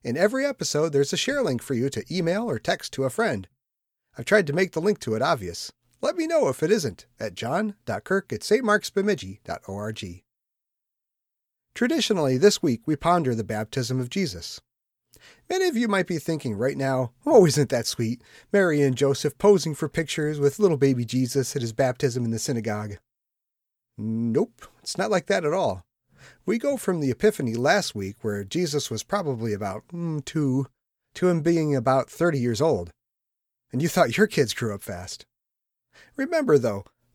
in every episode there's a share link for you to email or text to a friend. I've tried to make the link to it obvious. Let me know if it isn't at john.kirk at Traditionally, this week we ponder the baptism of Jesus. Many of you might be thinking right now, oh, isn't that sweet? Mary and Joseph posing for pictures with little baby Jesus at his baptism in the synagogue. Nope, it's not like that at all. We go from the Epiphany last week, where Jesus was probably about mm, two, to him being about 30 years old. And you thought your kids grew up fast. Remember, though,